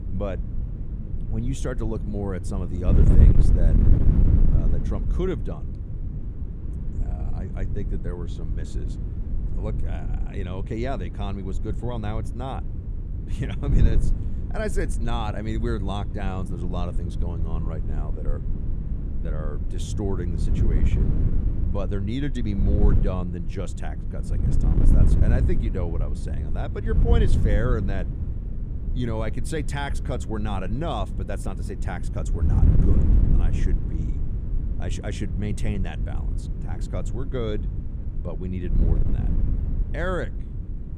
but when you start to look more at some of the other things that uh, that Trump could have done uh, I, I think that there were some misses look uh, you know okay yeah the economy was good for all well, now it's not you know I mean it's and I say it's not. I mean, we're in lockdowns. There's a lot of things going on right now that are that are distorting the situation. But there needed to be more done than just tax cuts, I guess, Thomas. That's and I think you know what I was saying on that. But your point is fair, and that you know I can say tax cuts were not enough, but that's not to say tax cuts were not good. And I should be, I, sh- I should maintain that balance. Tax cuts were good, but we needed more than that, Eric.